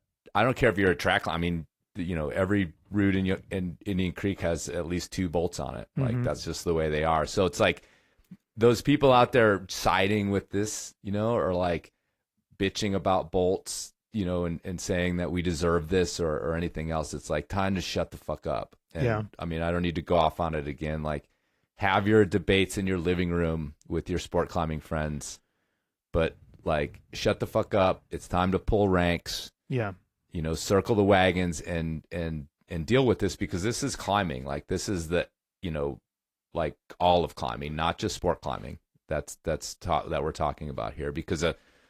i don't care if you're a track i mean you know every route in in indian creek has at least two bolts on it like mm-hmm. that's just the way they are so it's like those people out there siding with this you know or like bitching about bolts you know and, and saying that we deserve this or or anything else it's like time to shut the fuck up And yeah. i mean i don't need to go off on it again like have your debates in your living room with your sport climbing friends but like shut the fuck up it's time to pull ranks yeah you know circle the wagons and and and deal with this because this is climbing like this is the you know like all of climbing not just sport climbing that's that's ta- that we're talking about here because uh